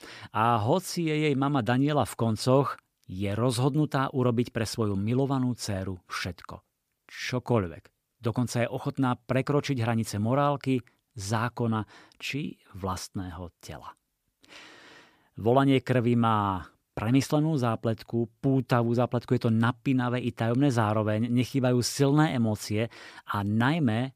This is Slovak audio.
a hoci je jej mama Daniela v koncoch, je rozhodnutá urobiť pre svoju milovanú dcéru všetko. Čokoľvek. Dokonca je ochotná prekročiť hranice morálky, zákona či vlastného tela. Volanie krvi má premyslenú zápletku, pútavú zápletku, je to napínavé i tajomné zároveň, nechýbajú silné emócie a najmä